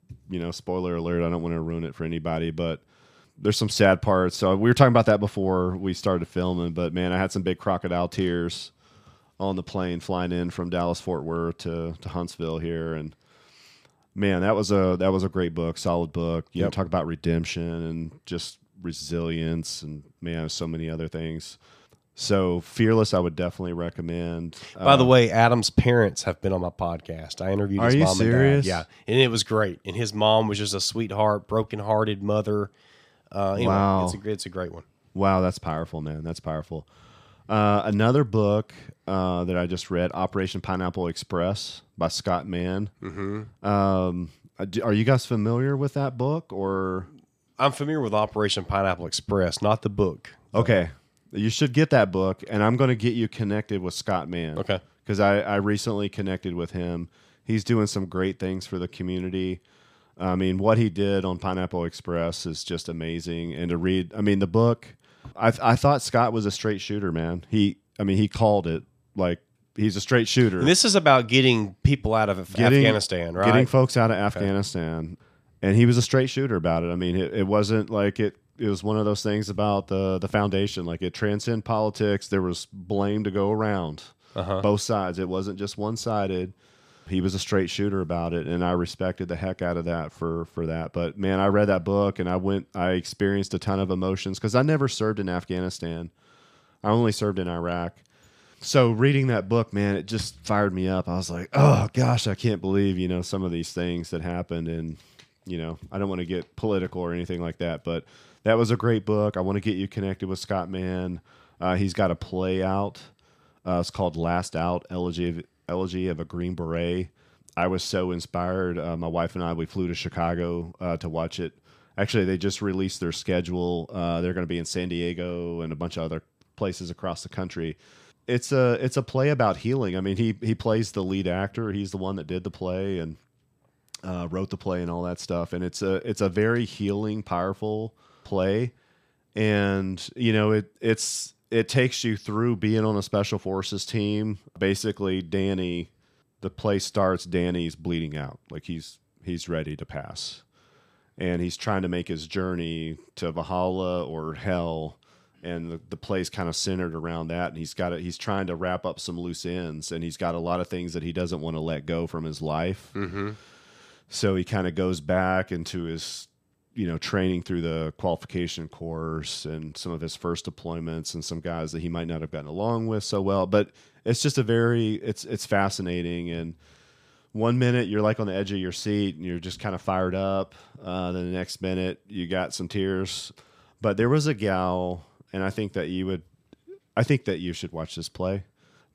you know, spoiler alert. I don't want to ruin it for anybody, but there's some sad parts. So we were talking about that before we started filming. But man, I had some big crocodile tears on the plane flying in from Dallas Fort Worth to, to Huntsville here. And man, that was a that was a great book, solid book. You yep. know, talk about redemption and just resilience, and man, so many other things. So fearless, I would definitely recommend. By uh, the way, Adam's parents have been on my podcast. I interviewed are his you mom serious? and dad. Yeah, and it was great. And his mom was just a sweetheart, broken hearted mother. Uh, anyway, wow, it's a, it's a great one. Wow, that's powerful, man. That's powerful. Uh, another book uh, that I just read, Operation Pineapple Express by Scott Mann. Mm-hmm. Um, are you guys familiar with that book or I'm familiar with Operation Pineapple Express, not the book. Okay, um, You should get that book and I'm gonna get you connected with Scott Mann. okay because I, I recently connected with him. He's doing some great things for the community i mean what he did on pineapple express is just amazing and to read i mean the book i, I thought scott was a straight shooter man he i mean he called it like he's a straight shooter and this is about getting people out of getting, afghanistan right getting folks out of okay. afghanistan and he was a straight shooter about it i mean it, it wasn't like it, it was one of those things about the, the foundation like it transcend politics there was blame to go around uh-huh. both sides it wasn't just one-sided he was a straight shooter about it, and I respected the heck out of that for, for that. But man, I read that book, and I went, I experienced a ton of emotions because I never served in Afghanistan, I only served in Iraq. So reading that book, man, it just fired me up. I was like, oh gosh, I can't believe you know some of these things that happened, and you know, I don't want to get political or anything like that. But that was a great book. I want to get you connected with Scott Mann. Uh, he's got a play out. Uh, it's called Last Out: Elegy of Elegy of a Green Beret. I was so inspired. Uh, my wife and I, we flew to Chicago uh, to watch it. Actually, they just released their schedule. Uh, they're going to be in San Diego and a bunch of other places across the country. It's a it's a play about healing. I mean, he he plays the lead actor. He's the one that did the play and uh, wrote the play and all that stuff. And it's a it's a very healing, powerful play. And you know, it it's. It takes you through being on a special forces team basically danny the play starts danny's bleeding out like he's he's ready to pass and he's trying to make his journey to valhalla or hell and the, the play's kind of centered around that and he's got it he's trying to wrap up some loose ends and he's got a lot of things that he doesn't want to let go from his life mm-hmm. so he kind of goes back into his you know, training through the qualification course and some of his first deployments and some guys that he might not have gotten along with so well. But it's just a very it's it's fascinating. And one minute you're like on the edge of your seat and you're just kind of fired up. Uh, then the next minute you got some tears. But there was a gal, and I think that you would, I think that you should watch this play.